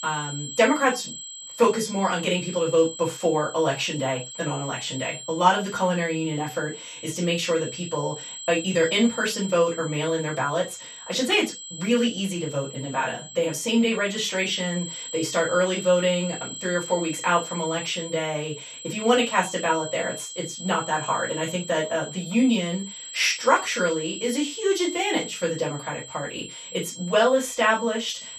Democrats focus more on getting people to vote before Election Day than oh. on Election Day. A lot of the culinary union effort is to make sure that people either in person vote or mail in their ballots. I should say it's Really easy to vote in Nevada. They have same day registration. They start early voting um, three or four weeks out from election day. If you want to cast a ballot there, it's it's not that hard. And I think that uh, the union structurally is a huge advantage for the Democratic Party. It's well established.